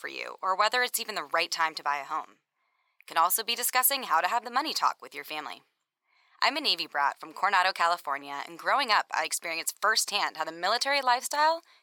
you or whether it's even the right time to buy a home. We can also be discussing how to have the money talk with your family. I'm a Navy brat from Coronado, California, and growing up I experienced firsthand how the military lifestyle